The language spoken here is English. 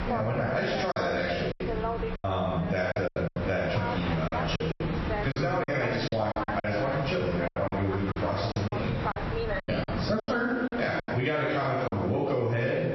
Yeah. Why not? I should try that actually. Um, that, uh, that chunky, uh, chili. Cause mm-hmm. now and again, I just want, I just want some chili and I don't want to go through the process of making it. Yeah. So that's fair. Yeah. We got a comment from Woco head.